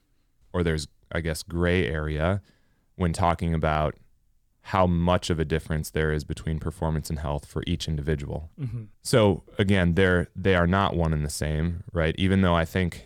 or there's, I guess, gray area when talking about how much of a difference there is between performance and health for each individual mm-hmm. so again they're they are not one and the same right even though i think